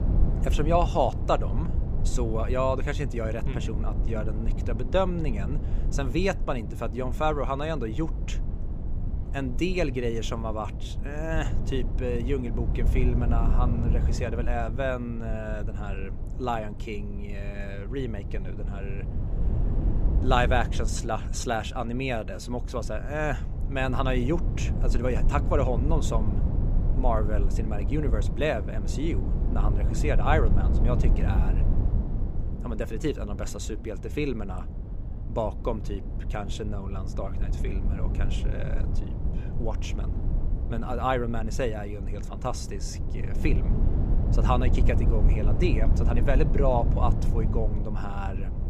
eftersom jag hatar dem så ja, då kanske inte jag är rätt mm. person att göra den nyktra bedömningen. Sen vet man inte för att John Farrow, han har ju ändå gjort en del grejer som har varit, eh, typ Djungelboken-filmerna, han regisserade väl även eh, den här Lion King-remaken eh, nu, den här live action slash animerade, som också var så såhär, eh. men han har ju gjort, alltså det var ju tack vare honom som Marvel Cinematic Universe blev MCU när han regisserade Iron Man, som jag tycker är, ja, men definitivt en av de bästa superhjältefilmerna bakom typ kanske Nolans Dark Knight-filmer och kanske typ Watchmen. Men Iron Man i sig är ju en helt fantastisk film. Så att han har ju kickat igång hela det. Så att han är väldigt bra på att få igång de här